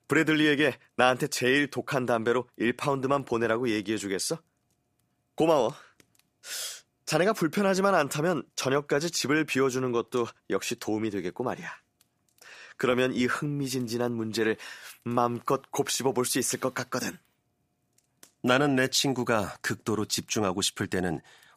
브래들리에게 나한테 제일 독한 담배로 1파운드만 보내라고 얘기해주겠어? 고마워. 자네가 불편하지만 않다면 저녁까지 집을 비워주는 것도 역시 도움이 되겠고 말이야. 그러면 이 흥미진진한 문제를 마음껏 곱씹어 볼수 있을 것 같거든. 나는 내 친구가 극도로 집중하고 싶을 때는